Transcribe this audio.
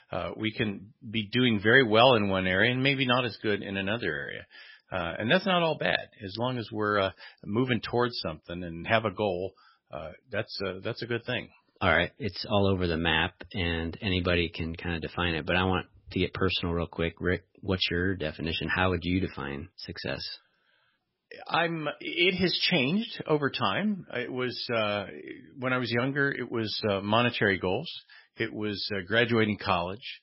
we can be doing very well in one area and maybe not as good in another area. Uh, and that's not all bad. As long as we're uh, moving towards something and have a goal, uh, that's, uh, that's a good thing. All right. It's all over the map and anybody can kind of define it. But I want to get personal real quick. Rick, what's your definition? How would you define success? i'm it has changed over time it was uh, when i was younger it was uh, monetary goals it was uh, graduating college